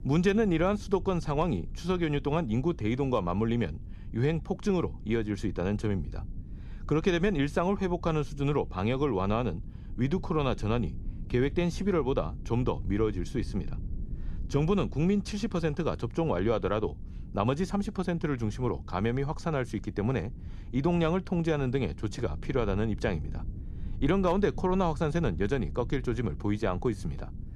문제는 이러한 수도권 상황이 추석 연휴 동안 인구 대이동과 맞물리면 유행 폭증으로 이어질 수 있다는 점입니다. 그렇게 되면 일상을 회복하는 수준으로 방역을 완화하는 위드 코로나 전환이 계획된 11월보다 좀더 미뤄질 수 있습니다. 정부는 국민 70%가 접종 완료하더라도 나머지 30%를 중심으로 감염이 확산할 수 있기 때문에 이동량을 통제하는 등의 조치가 필요하다는 입장입니다. 이런 가운데 코로나 확산세는 여전히 꺾일 조짐을 보이지 않고 있습니다.